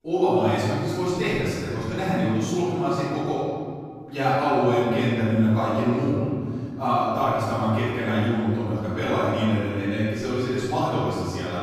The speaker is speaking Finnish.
Obama esimerkiksi voisi tehdä sitä, koska nehän joutuisi sulkemaan sen koko jääalueen, kentän ynnä kaiken muun, äh, tarkistamaan ketkä nämä junnut on, jotka pelaavat niin edelleen. Eli se olisi edes mahdollista siellä,